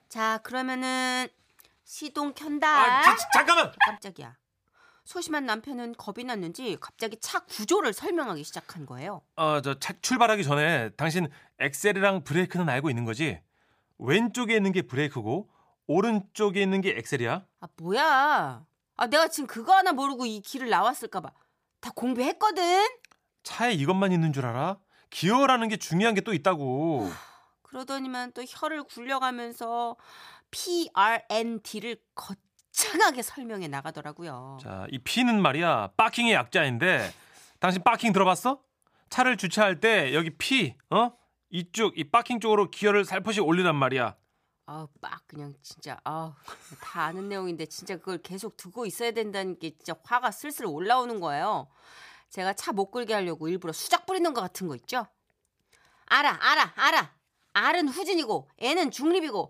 자, 그러면은, 시동 켠다. 아, 저, 저, 잠깐만! 아, 깜짝이야. 소심한 남편은 겁이 났는지 갑자기 차 구조를 설명하기 시작한 거예요. 어, 아, 저차 출발하기 전에 당신 엑셀이랑 브레이크는 알고 있는 거지. 왼쪽에 있는 게 브레이크고, 오른쪽에 있는 게 엑셀이야. 아, 뭐야. 아, 내가 지금 그거 하나 모르고 이 길을 나왔을까봐 다 공부했거든? 차에 이것만 있는 줄 알아? 기어라는 게 중요한 게또 있다고. 그러더니만 또 혀를 굴려가면서 p r n d 를 거창하게 설명해 나가더라고요. 자, 이 P는 말이야, 바킹의 약자인데, 당신 바킹 들어봤어? 차를 주차할 때 여기 P, 어? 이쪽, 이 바킹 쪽으로 기어를 살포시 올리란 말이야. 아우, 어, 빡, 그냥 진짜, 아다 어, 아는 내용인데, 진짜 그걸 계속 두고 있어야 된다는 게 진짜 화가 슬슬 올라오는 거예요. 제가 차못 끌게 하려고 일부러 수작 뿌리는 것 같은 거 있죠? 알아, 알아, 알아! R은 후진이고, N은 중립이고,